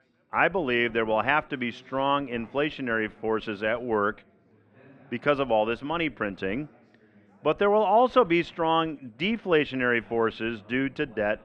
I believe there will have to be strong inflationary forces at work because of all this money printing, but there will also be strong deflationary forces due to debt